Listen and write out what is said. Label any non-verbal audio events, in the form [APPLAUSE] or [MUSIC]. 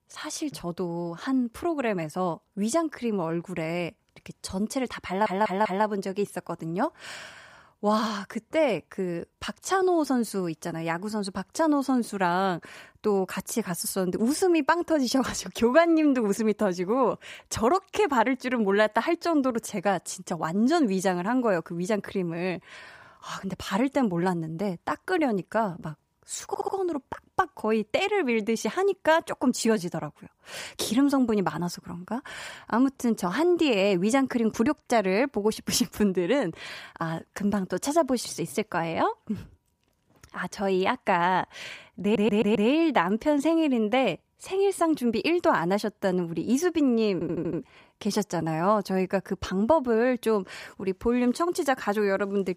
사실 저도 한 프로그램에서 위장크림 얼굴에 이렇게 전체를 다 발라본 적이 있었거든요. 와, 그때, 그, 박찬호 선수 있잖아요. 야구선수 박찬호 선수랑 또 같이 갔었었는데, 웃음이 빵 터지셔가지고, 교관님도 웃음이 터지고, 저렇게 바를 줄은 몰랐다 할 정도로 제가 진짜 완전 위장을 한 거예요. 그 위장크림을. 아, 근데 바를 땐 몰랐는데, 닦으려니까 막. 수건으로 빡빡 거의 때를 밀듯이 하니까 조금 지워지더라고요. 기름 성분이 많아서 그런가? 아무튼 저 한디에 위장크림 구력자를 보고 싶으신 분들은 아, 금방 또 찾아보실 수 있을 거예요. [LAUGHS] 아, 저희 아까 내일 남편 생일인데 생일상 준비 1도 안 하셨다는 우리 이수빈님 계셨잖아요. 저희가 그 방법을 좀 우리 볼륨 청취자 가족